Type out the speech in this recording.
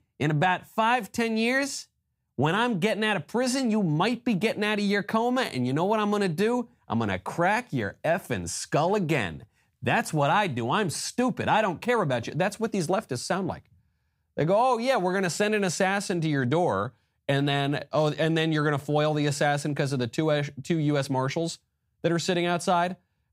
in about five, ten years, when I'm getting out of prison, you might be getting out of your coma. And you know what I'm gonna do? I'm gonna crack your effing skull again. That's what I do. I'm stupid. I don't care about you. That's what these leftists sound like. They go, "Oh yeah, we're gonna send an assassin to your door, and then oh, and then you're gonna foil the assassin because of the two U.S. marshals that are sitting outside."